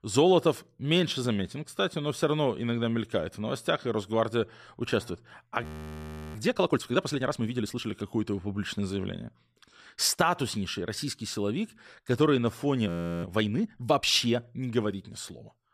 Золотов меньше заметен, кстати, но все равно иногда мелькает в новостях, и Росгвардия участвует. А где Колокольцев, когда последний раз мы видели, слышали какое-то его публичное заявление? Статуснейший российский силовик, который на фоне войны вообще не говорит ни слова.